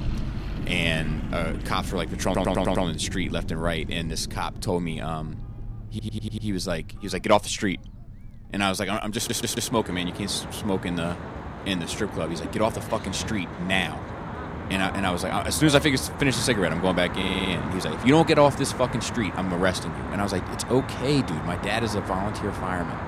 and uh, cops were like patrolling the street left and right. And this cop told me um, he was like he was like get off the street, and I was like I'm just smoking, man. You can't smoke in the in the strip club. He's like, get off the fucking street now. And I, and I was like, as soon as I finish the cigarette, I'm going back in. And he's like, if you don't get off this fucking street, I'm arresting you. And I was like, it's okay, dude. My dad is a volunteer fireman.